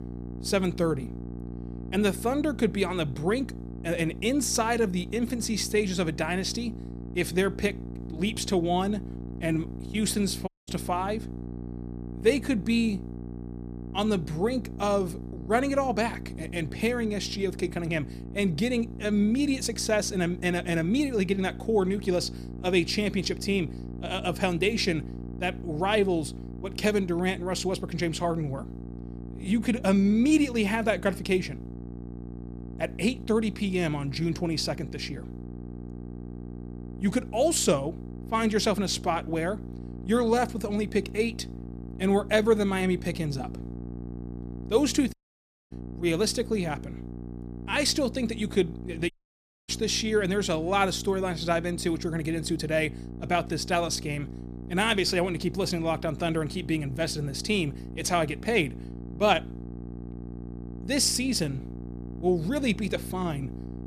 7.30, and the Thunder could be on the brink and inside of the infancy stages of a dynasty if their pick leaps to one and Houston's falls to five. They could be on the brink of running it all back and pairing SG with Kid Cunningham and getting immediate success and immediately getting that core nucleus of a championship team a foundation that rivals what Kevin Durant and Russell Westbrook and James Harden were. You could immediately have that gratification at 8:30 p.m. on June 22nd this year. You could also find yourself in a spot where you're left with only pick 8 and wherever the Miami pick ends up. Those two things realistically happen. I still think that you could, that watch this year, and there's a lot of storylines to dive into, which we're going to get into today about this Dallas game. And obviously, I want to keep listening to Lockdown Thunder and keep being invested in this team. It's how I get paid. But this season will really be defined